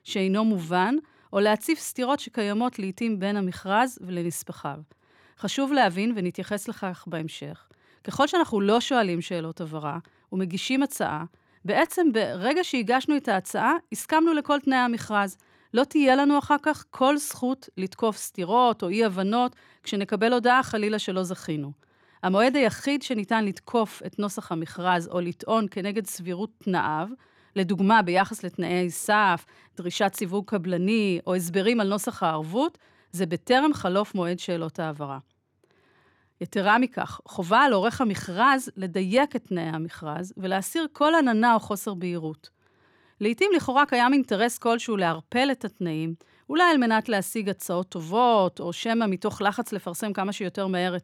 שאינו מובן, או להציף סתירות שקיימות לעתים בין המכרז ולנספחיו. חשוב להבין, ונתייחס לכך בהמשך, ככל שאנחנו לא שואלים שאלות הבהרה, ומגישים הצעה, בעצם ברגע שהגשנו את ההצעה, הסכמנו לכל תנאי המכרז. לא תהיה לנו אחר כך כל זכות לתקוף סתירות או אי-הבנות, כשנקבל הודעה חלילה שלא זכינו. המועד היחיד שניתן לתקוף את נוסח המכרז, או לטעון כנגד סבירות תנאיו, לדוגמה, ביחס לתנאי סף, דרישת סיווג קבלני, או הסברים על נוסח הערבות, זה בטרם חלוף מועד שאלות העברה. יתרה מכך, חובה על עורך המכרז לדייק את תנאי המכרז, ולהסיר כל עננה או חוסר בהירות. לעתים לכאורה קיים אינטרס כלשהו לערפל את התנאים, אולי על מנת להשיג הצעות טובות, או שמא מתוך לחץ לפרסם כמה שיותר מהר